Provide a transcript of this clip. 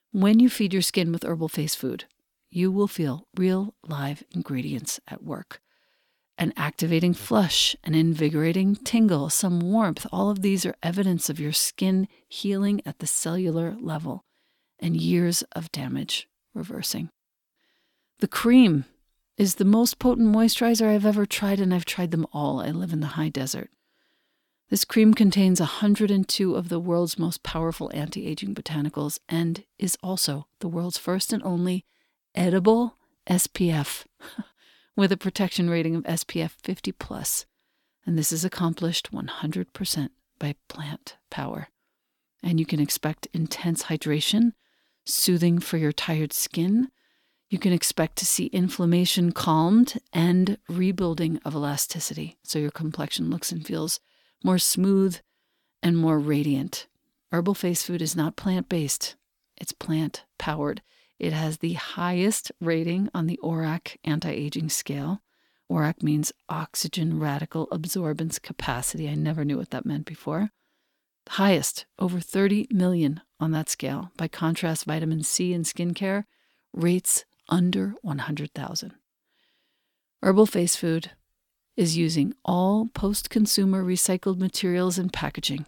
When you feed your skin with herbal face food, you will feel real live ingredients at work. An activating flush, an invigorating tingle, some warmth, all of these are evidence of your skin healing at the cellular level and years of damage reversing. The cream is the most potent moisturizer I've ever tried, and I've tried them all. I live in the high desert. This cream contains 102 of the world's most powerful anti aging botanicals and is also the world's first and only edible SPF with a protection rating of SPF 50. Plus. And this is accomplished 100% by plant power. And you can expect intense hydration, soothing for your tired skin. You can expect to see inflammation calmed and rebuilding of elasticity so your complexion looks and feels. More smooth, and more radiant. Herbal face food is not plant based; it's plant powered. It has the highest rating on the ORAC anti-aging scale. ORAC means oxygen radical absorbance capacity. I never knew what that meant before. Highest over thirty million on that scale. By contrast, vitamin C in skincare rates under one hundred thousand. Herbal face food. Is using all post consumer recycled materials and packaging.